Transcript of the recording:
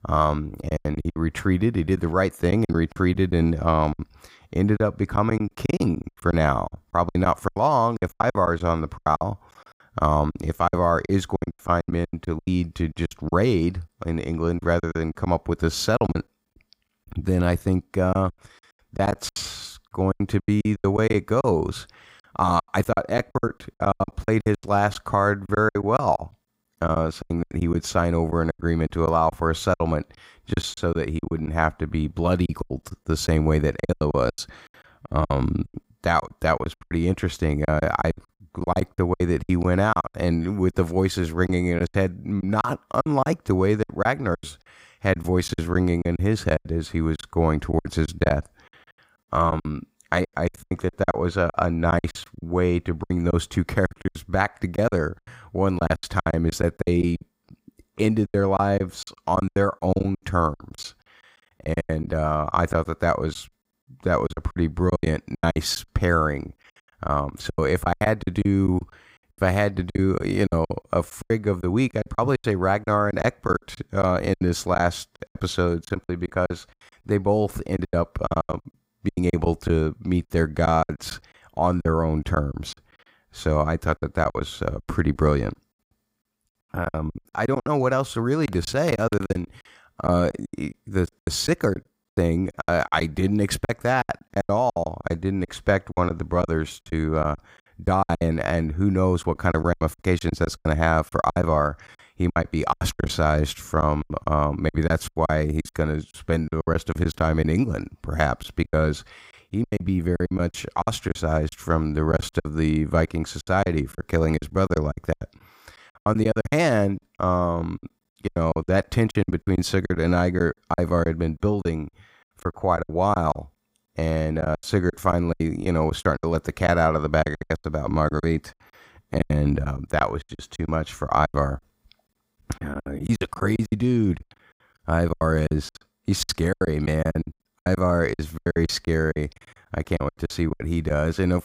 um, and he retreated. He did the right thing and retreated and um, ended up becoming king for now. Probably not for long if Ivar's on the prowl. Um, if Ivar is going to find men to lead to just raid in England rather than come up with a settlement, then I think uh, that's going to be the way it goes. Uh, I thought Eckbert uh, played his last card very well, uh, saying that he would sign over an agreement to allow for a settlement just so that he wouldn't have to be blood eagled the same way that Ayla was. Um, that, that was pretty interesting. Uh, I. Like the way that he went out and with the voices ringing in his head, not unlike the way that Ragnars had voices ringing in his head as he was going towards his death. Um, I, I think that that was a, a nice way to bring those two characters back together one last time is that they ended their lives on their own terms. And uh, I thought that that was that was a pretty brilliant, nice pairing. Um, so if I had to do if I had to do, you know, a frig of the week, I'd probably say Ragnar and Ekbert uh, in this last episode simply because they both ended up uh, being able to meet their gods on their own terms. So I thought that that was uh, pretty brilliant. Um, I don't know what else really to say other than uh, the, the sicker. Thing. I, I didn't expect that at all. I didn't expect one of the brothers to uh, die, and, and who knows what kind of ramifications that's going to have for Ivar. He might be ostracized from, um, maybe that's why he's going to spend the rest of his time in England, perhaps, because he may be very much ostracized from the rest of the Viking society for killing his brother like that. On the other hand, um, you know, that tension between Sigurd and Iger, Ivar had been building for quite a while, and uh, Sigurd finally, you know, was starting to let the cat out of the bag, I guess, about Marguerite. and uh, that was just too much for Ivar. Uh, he's a crazy dude. Ivar is. He's scary, man. Ivar is very scary. I can't wait to see what he does, and of